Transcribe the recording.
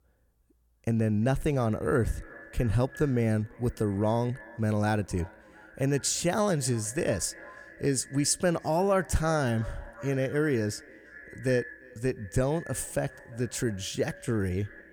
and then nothing on earth can help the man with the wrong mental attitude and the challenge is this is we spend all our time in areas that, that don't affect the trajectory